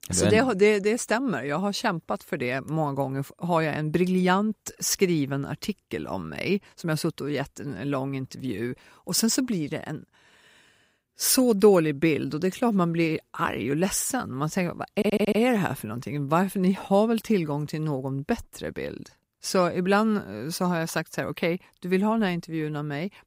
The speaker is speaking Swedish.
Så det, det, det stämmer. Jag har kämpat för det många gånger. Har Jag en briljant skriven artikel om mig som jag har suttit och gett en lång intervju. Och Sen så blir det en så dålig bild. Och Det är klart man blir arg och ledsen. Man tänker, vad är det här för någonting? Varför Ni har väl tillgång till någon bättre bild? Så Ibland så har jag sagt, så här, okej, okay, du vill ha den här intervjun av mig